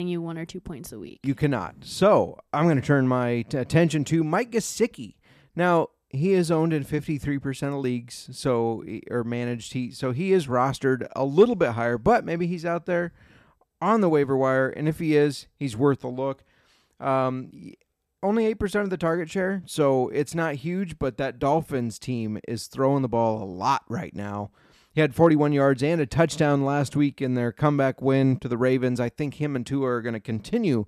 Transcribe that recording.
you one or two points a week. You cannot. So I'm going to turn my t- attention to Mike Gasicki. Now, he is owned in 53% of leagues so he, or managed. He, so he is rostered a little bit higher, but maybe he's out there on the waiver wire. And if he is, he's worth a look. Um, only 8% of the target share. So it's not huge, but that Dolphins team is throwing the ball a lot right now. He had 41 yards and a touchdown last week in their comeback win to the Ravens. I think him and Tua are going to continue